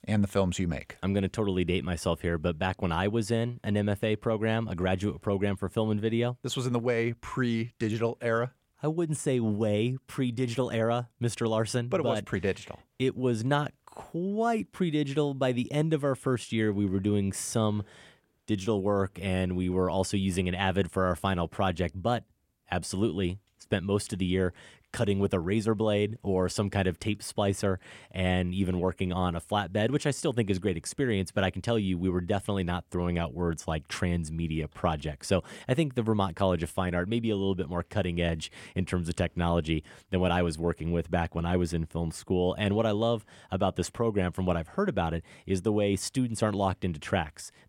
and the films you make. I'm going to totally date myself here, but back when I was in an MFA program, a graduate program for film and video. This was in the way pre digital era. I wouldn't say way pre digital era, Mr. Larson, but it but was pre digital. It was not. Quite pre digital. By the end of our first year, we were doing some digital work and we were also using an Avid for our final project, but absolutely spent most of the year cutting with a razor blade or some kind of tape splicer and even working on a flatbed, which I still think is great experience, but I can tell you we were definitely not throwing out words like transmedia project. So I think the Vermont College of Fine Art may be a little bit more cutting edge in terms of technology than what I was working with back when I was in film school. And what I love about this program from what I've heard about it is the way students aren't locked into tracks.